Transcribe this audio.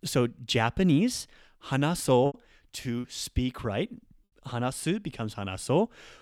so Japanese, hanaso to speak right. Hanasu becomes hanaso.